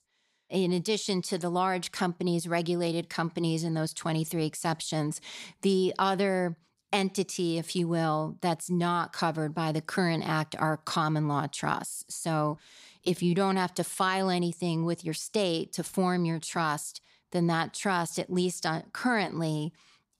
in addition to the large companies regulated companies and those 23 exceptions the other Entity, if you will, that's not covered by the current act are common law trusts. So if you don't have to file anything with your state to form your trust, then that trust, at least currently,